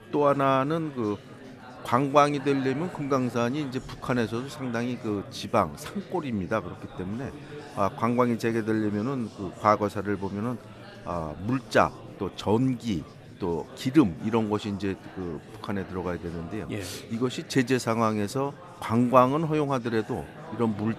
또 하나는 그 관광이 되려면 금강산이 이제 북한에서도 상당히 그 지방 산골입니다. 그렇기 때문에 아, 관광이 재개되려면은 그 과거사를 보면은 아, 물자 또 전기 또 기름 이런 것이 이제 그 북한에 들어가야 되는데요. 예. 이것이 제재 상황에서 관광은 허용하더라도 이런